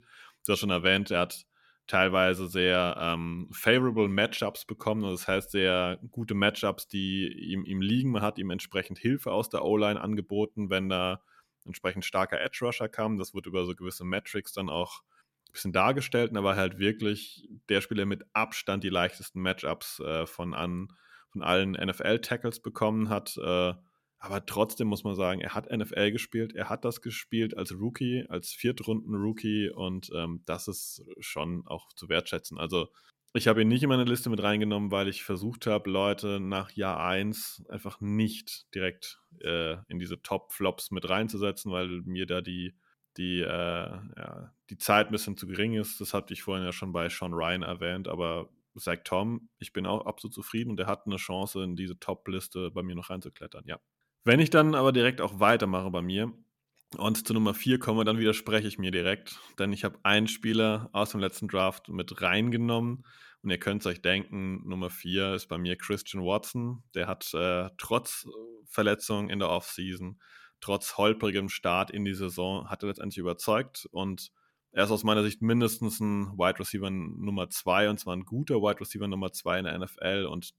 das schon erwähnt, er hat teilweise sehr ähm, favorable Matchups bekommen. Und das heißt, sehr gute Matchups, die ihm, ihm liegen. Man hat ihm entsprechend Hilfe aus der O-Line angeboten, wenn da entsprechend starker Edge Rusher kam. Das wird über so gewisse Metrics dann auch ein bisschen dargestellt. Und er war halt wirklich der Spieler mit Abstand die leichtesten Matchups äh, von an, von allen NFL Tackles bekommen hat. Äh, aber trotzdem muss man sagen, er hat NFL gespielt, er hat das gespielt als Rookie, als Viertrunden-Rookie und ähm, das ist schon auch zu wertschätzen. Also, ich habe ihn nicht in meine Liste mit reingenommen, weil ich versucht habe, Leute nach Jahr 1 einfach nicht direkt äh, in diese Top-Flops mit reinzusetzen, weil mir da die, die, äh, ja, die Zeit ein bisschen zu gering ist. Das hatte ich vorhin ja schon bei Sean Ryan erwähnt, aber sag Tom, ich bin auch absolut zufrieden und er hat eine Chance, in diese Top-Liste bei mir noch reinzuklettern, ja. Wenn ich dann aber direkt auch weitermache bei mir und zu Nummer 4 komme, dann widerspreche ich mir direkt. Denn ich habe einen Spieler aus dem letzten Draft mit reingenommen. Und ihr könnt es euch denken, Nummer 4 ist bei mir Christian Watson. Der hat äh, trotz Verletzungen in der Offseason, trotz holprigem Start in die Saison, hat er letztendlich überzeugt. Und er ist aus meiner Sicht mindestens ein Wide Receiver Nummer 2. Und zwar ein guter Wide Receiver Nummer 2 in der NFL. Und